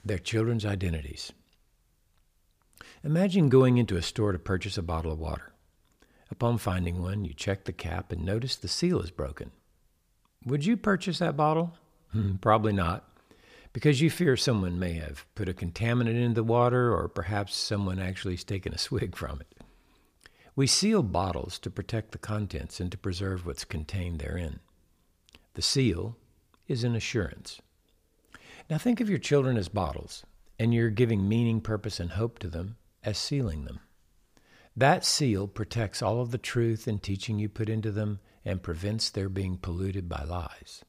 their children's identities. Imagine going into a store to purchase a bottle of water. Upon finding one, you check the cap and notice the seal is broken. Would you purchase that bottle? Probably not, because you fear someone may have put a contaminant in the water or perhaps someone actually has taken a swig from it. We seal bottles to protect the contents and to preserve what's contained therein. The seal is an assurance. Now think of your children as bottles, and you're giving meaning, purpose, and hope to them as sealing them. That seal protects all of the truth and teaching you put into them. And prevents their being polluted by lies,